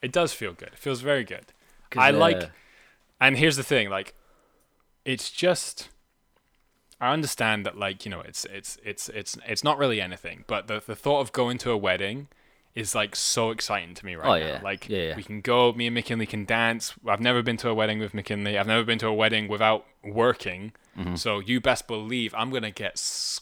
It does feel good. It feels very good. I uh, like, and here's the thing: like, it's just, I understand that, like, you know, it's it's it's it's it's not really anything, but the, the thought of going to a wedding. Is like so exciting to me right oh, yeah. now. Like yeah, yeah. we can go, me and McKinley can dance. I've never been to a wedding with McKinley. I've never been to a wedding without working. Mm-hmm. So you best believe I'm gonna get